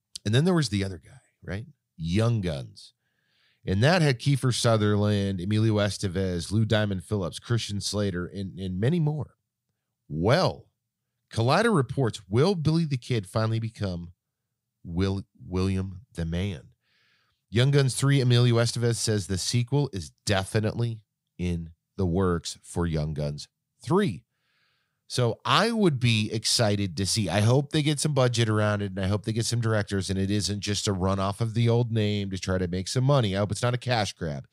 and then there was the other guy, right? Young Guns. And that had Kiefer Sutherland, Emilio Estevez, Lou Diamond Phillips, Christian Slater, and, and many more. Well, Collider reports Will Billy the Kid finally become will, William the Man? Young Guns 3 Emilio Estevez says the sequel is definitely. In the works for Young Guns three, so I would be excited to see. I hope they get some budget around it, and I hope they get some directors, and it isn't just a runoff of the old name to try to make some money. I hope it's not a cash grab,